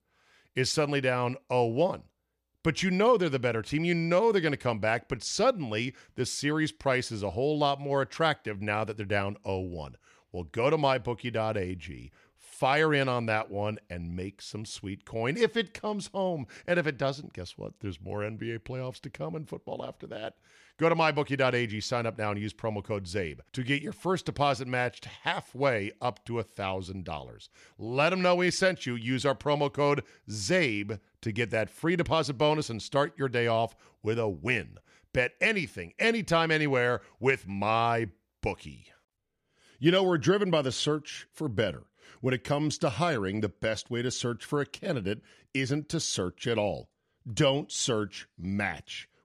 is suddenly down 0-1. But you know they're the better team. You know they're going to come back. But suddenly, the series price is a whole lot more attractive now that they're down 0-1. Well, go to mybookie.ag fire in on that one and make some sweet coin if it comes home and if it doesn't guess what there's more nba playoffs to come and football after that go to mybookie.ag sign up now and use promo code zabe to get your first deposit matched halfway up to $1000 let them know we sent you use our promo code zabe to get that free deposit bonus and start your day off with a win bet anything anytime anywhere with my bookie you know we're driven by the search for better when it comes to hiring, the best way to search for a candidate isn't to search at all. Don't search match